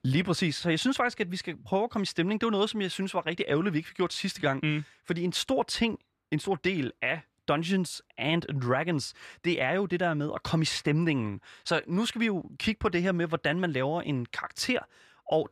Lige præcis. Så jeg synes faktisk, at vi skal prøve at komme i stemning. Det var noget, som jeg synes var rigtig ærgerligt, at vi ikke fik gjort sidste gang. Mm. Fordi en stor ting, en stor del af Dungeons and Dragons, det er jo det der er med at komme i stemningen. Så nu skal vi jo kigge på det her med, hvordan man laver en karakter. Og